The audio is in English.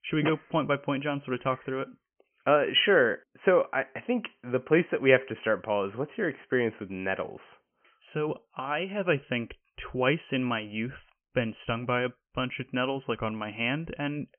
should we go point by point john sort of talk through it uh, sure so I, I think the place that we have to start paul is what's your experience with nettles so i have i think twice in my youth been stung by a bunch of nettles like on my hand and